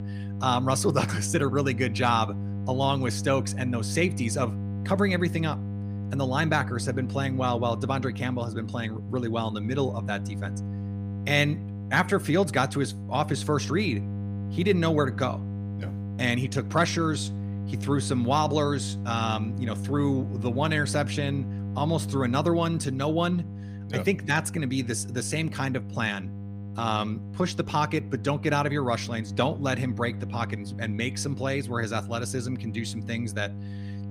Um, Russell Douglas did a really good job along with Stokes and those safeties of covering everything up. And the linebackers have been playing well while Devondre Campbell has been playing really well in the middle of that defense. And after Fields got to his off his first read, he didn't know where to go. Yeah. And he took pressures, he threw some wobblers, um, you know, through the one interception, almost threw another one to no one. I yep. think that's going to be this the same kind of plan. Um, push the pocket but don't get out of your rush lanes. Don't let him break the pocket and, and make some plays where his athleticism can do some things that